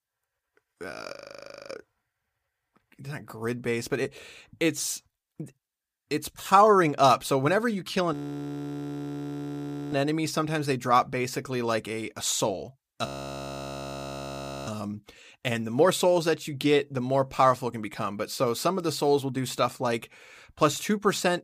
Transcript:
uh it's not grid based but it it's it's powering up. So whenever you kill an enemy, sometimes they drop basically like a, a soul. Um and the more souls that you get, the more powerful it can become. But so some of the souls will do stuff like plus